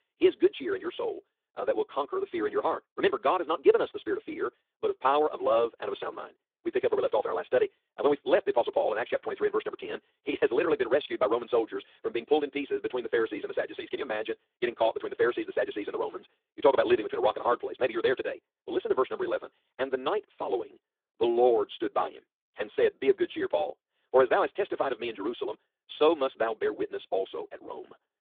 his good cheer in your soul uh, that will conquer the fear in your heart. Remember, God has not given us the spirit of fear, but of power, of love, and of a sound mind. We pick up where we left off in our last study. When we left the Apostle Paul in Acts chapter 23 and verse number 10, he has literally been rescued by Roman soldiers from being pulled in pieces between the Pharisees and the Sadducees. Can you imagine getting caught between the Pharisees, the Sadducees, and the Romans? You talk about living between a rock and a hard place. Maybe you're there today. Well, listen to verse number 11. And the night following, the Lord stood by him and said, Be of good cheer, Paul. For as thou hast testified of me in Jerusalem, so must thou bear witness also at Rome.